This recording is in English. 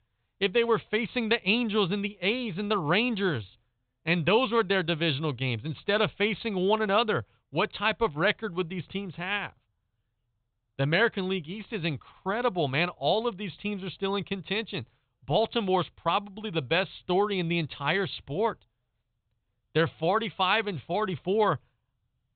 if they were facing the Angels and the A's and the Rangers? and those were their divisional games. Instead of facing one another, what type of record would these teams have? The American League East is incredible, man. All of these teams are still in contention. Baltimore's probably the best story in the entire sport. They're 45 and 44.